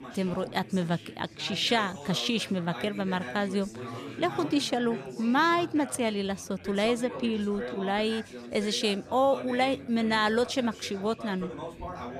אתם רואים, את מבק... הקשישה, קשיש, מבקר במרכזיום, לכו תשאלו, מה היית מציע לי לעשות? אולי איזה פעילות, אולי איזה שהם, או אולי מנהלות שמקשיבות לנו.